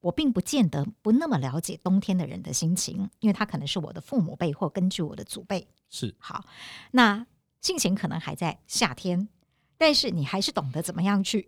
我并不见得不那么了解冬天的人的心情，因为他可能是我的父母辈或根据我的祖辈。是好，那性情可能还在夏天，但是你还是懂得怎么样去